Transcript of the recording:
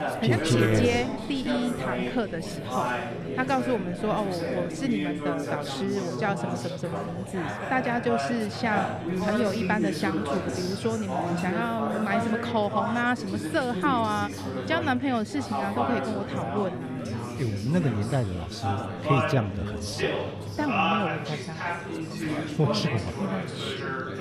很像姐姐第一堂课的时候。姐姐他告诉我们说：“哦，我我是你们的导师，我叫什么什么什么名字。大家就是像朋友一般的相处。比如说，你们想要买什么口红啊，什么色号啊，交男朋友的事情啊，都可以跟我讨论啊。欸”哎，我们那个年代的老师可以这样的很少，但我们没有人敢跟他讨论为，为什么？因为他很凶